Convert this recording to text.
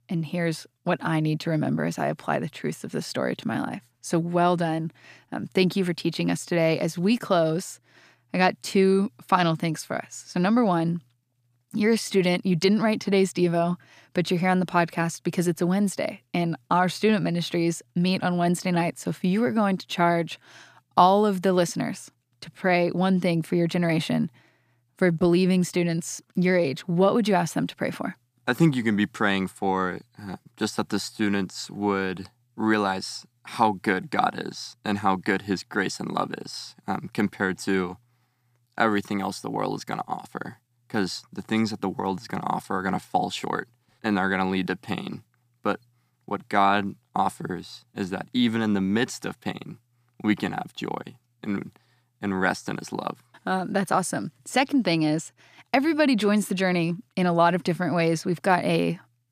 And here's what I need to remember as I apply the truth of this story to my life. So well done. Um, thank you for teaching us today. As we close, I got two final things for us. So, number one, you're a student you didn't write today's devo but you're here on the podcast because it's a wednesday and our student ministries meet on wednesday nights so if you were going to charge all of the listeners to pray one thing for your generation for believing students your age what would you ask them to pray for i think you can be praying for uh, just that the students would realize how good god is and how good his grace and love is um, compared to everything else the world is going to offer because the things that the world is gonna offer are gonna fall short and they're gonna lead to pain. But what God offers is that even in the midst of pain, we can have joy and, and rest in His love. Uh, that's awesome. Second thing is everybody joins the journey in a lot of different ways. We've got a,